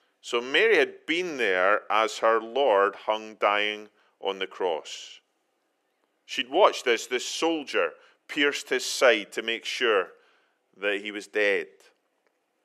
So, Mary had been there as her Lord hung dying on the cross. She'd watched as this soldier pierced his side to make sure that he was dead.